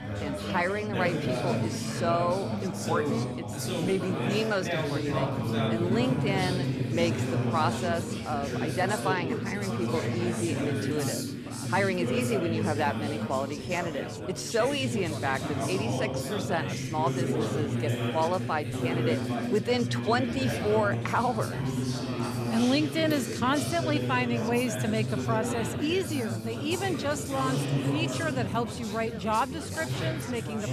and hiring the right people is so important. It's maybe the most important thing. And LinkedIn makes the process of identifying and hiring people easy and intuitive. Hiring is easy when you have that many quality candidates. It's so easy, in fact, that 86% of small businesses get a qualified candidate within 24 hours. And LinkedIn is constantly finding ways to make the process easier. They even just launched a feature that helps you write job descriptions, making the